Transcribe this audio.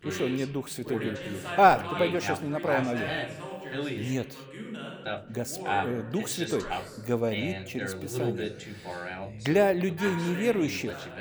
вышел и мне Дух Святой говорит, а, ты пойдешь сейчас не направо, а налево. Нет. Госп... Дух Святой говорит через Писание. Для людей неверующих